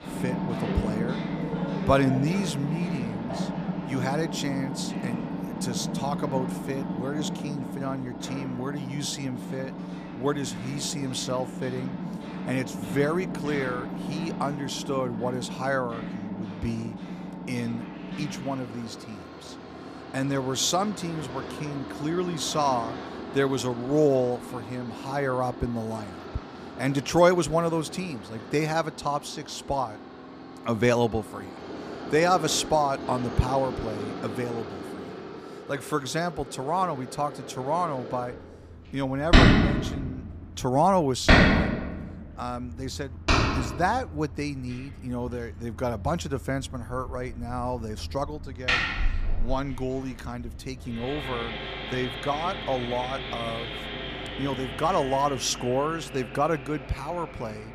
fit with a player but in these meetings you had a chance and to talk about fit where does kane fit on your team where do you see him fit where does he see himself fitting and it's very clear he understood what his hierarchy would be in each one of these teams and there were some teams where kane clearly saw there was a role for him higher up in the lineup and detroit was one of those teams like they have a top 6 spot available for him they have a spot on the power play available for him. Like for example, Toronto. We talked to Toronto, but you know, whenever I mentioned Toronto with someone, um, they said, "Is that what they need?" You know, they they've got a bunch of defensemen hurt right now. They've struggled to get one goalie kind of taking over. They've got a lot of, you know, they've got a lot of scores. They've got a good power play.